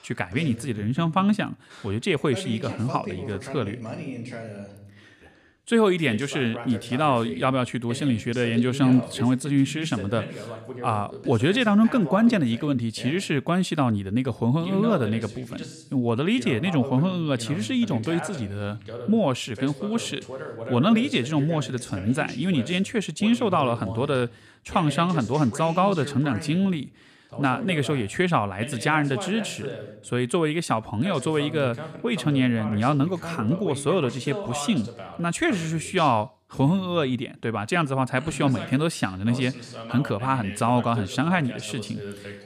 去改变你自己的人生方向。我觉得这也会是一个很好的一个策略。最后一点就是，你提到要不要去读心理学的研究生，成为咨询师什么的，啊，我觉得这当中更关键的一个问题，其实是关系到你的那个浑浑噩噩的那个部分。我的理解，那种浑浑噩噩其实是一种对自己的漠视跟忽视。我能理解这种漠视的存在，因为你之前确实经受到了很多的创伤，很多很糟糕的成长经历。那那个时候也缺少来自家人的支持，所以作为一个小朋友，作为一个未成年人，你要能够扛过所有的这些不幸。那确实是需要浑浑噩噩一点，对吧？这样子的话才不需要每天都想着那些很可怕、很糟糕、很伤害你的事情